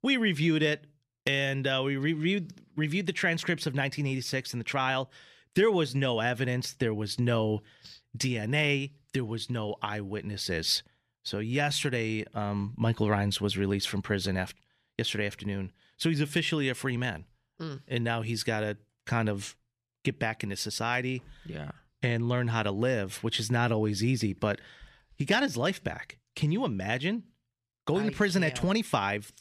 we reviewed it, and uh, we reviewed reviewed the transcripts of 1986 and the trial." There was no evidence. There was no DNA. There was no eyewitnesses. So, yesterday, um, Michael Rhines was released from prison after- yesterday afternoon. So, he's officially a free man. Mm. And now he's got to kind of get back into society yeah. and learn how to live, which is not always easy. But he got his life back. Can you imagine going I to prison can. at 25,